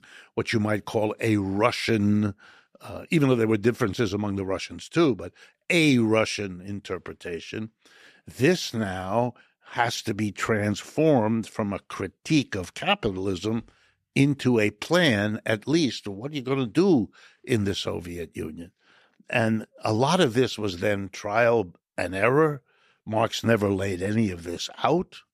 what you might call a Russian. Uh, even though there were differences among the Russians too, but a Russian interpretation, this now has to be transformed from a critique of capitalism into a plan. At least, what are you going to do in the Soviet Union? And a lot of this was then trial and error. Marx never laid any of this out.